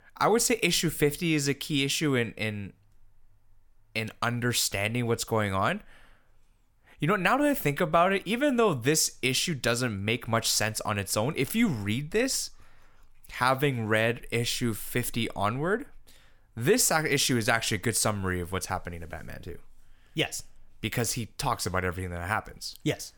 i would say issue 50 is a key issue in in in understanding what's going on you know now that i think about it even though this issue doesn't make much sense on its own if you read this having read issue 50 onward this issue is actually a good summary of what's happening to batman 2. yes because he talks about everything that happens yes